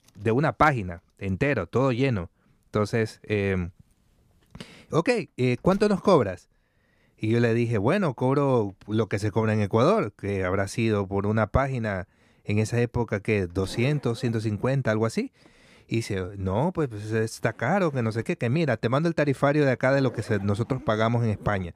de una página entero, todo lleno. Entonces, eh, ok, eh, ¿cuánto nos cobras? Y yo le dije, bueno, cobro lo que se cobra en Ecuador, que habrá sido por una página en esa época que 200, 150, algo así. Y se, no, pues está caro, que no sé qué, que mira, te mando el tarifario de acá, de lo que se, nosotros pagamos en España.